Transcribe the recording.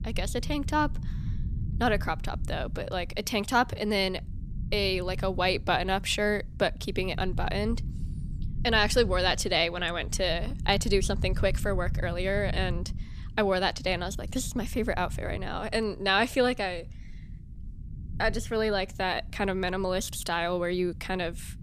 I guess a tank top, not a crop top though, but like a tank top, and then a like a white button up shirt, but keeping it unbuttoned. And I actually wore that today when I went to I had to do something quick for work earlier, and I wore that today. And I was like, this is my favorite outfit right now. And now I feel like I I just really like that kind of minimalist style where you kind of